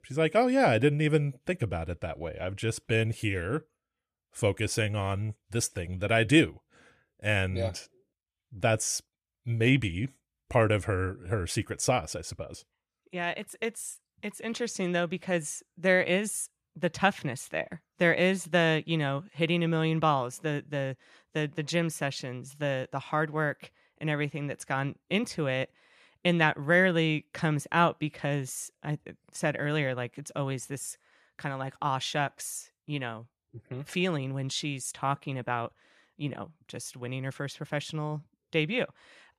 she's like, oh, yeah, I didn't even think about it that way. I've just been here focusing on this thing that I do. And yeah. that's maybe part of her, her secret sauce i suppose yeah it's it's it's interesting though because there is the toughness there there is the you know hitting a million balls the the the the gym sessions the the hard work and everything that's gone into it and that rarely comes out because i said earlier like it's always this kind of like aw shucks you know mm-hmm. feeling when she's talking about you know just winning her first professional debut